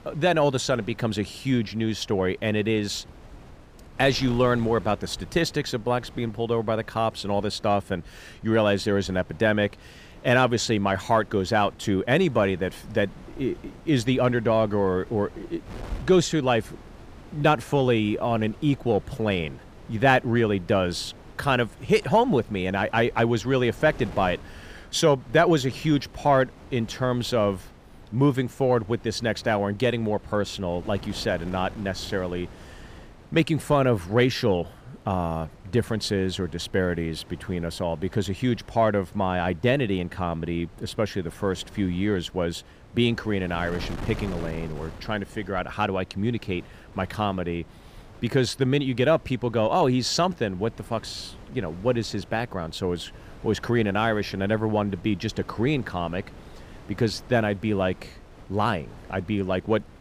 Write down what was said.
then all of a sudden, it becomes a huge news story, and it is. As you learn more about the statistics of blacks being pulled over by the cops and all this stuff, and you realize there is an epidemic, and obviously my heart goes out to anybody that that is the underdog or or goes through life not fully on an equal plane, that really does kind of hit home with me, and I, I, I was really affected by it. So that was a huge part in terms of moving forward with this next hour and getting more personal, like you said, and not necessarily. Making fun of racial uh, differences or disparities between us all because a huge part of my identity in comedy, especially the first few years, was being Korean and Irish and picking a lane or trying to figure out how do I communicate my comedy. Because the minute you get up, people go, Oh, he's something. What the fuck's, you know, what is his background? So it was, it was Korean and Irish. And I never wanted to be just a Korean comic because then I'd be like, Lying, I'd be like what